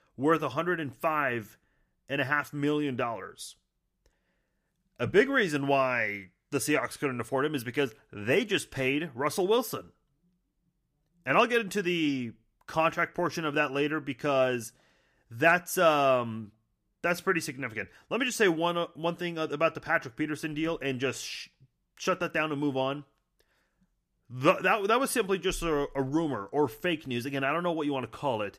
worth $105.5 million. A big reason why. The Seahawks couldn't afford him is because they just paid Russell Wilson, and I'll get into the contract portion of that later because that's um, that's pretty significant. Let me just say one uh, one thing about the Patrick Peterson deal and just sh- shut that down and move on. The, that that was simply just a, a rumor or fake news. Again, I don't know what you want to call it.